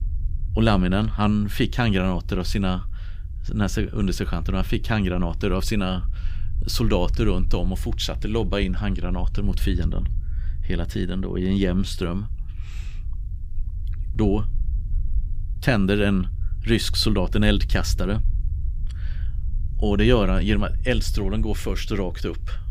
Och Laminen, han fick handgranater av sina, den här han fick handgranater av sina soldater runt om och fortsatte lobba in handgranater mot fienden. Hela tiden då i en jämn ström. Då tänder en rysk soldat en eldkastare. Och det gör han genom att eldstrålen går först rakt upp.